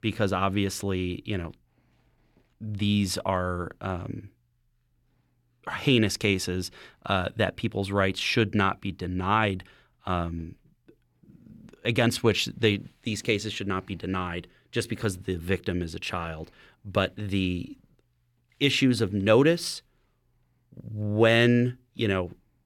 because obviously you know these are, um, heinous cases uh, that people's rights should not be denied um, against which they, these cases should not be denied just because the victim is a child but the issues of notice when you know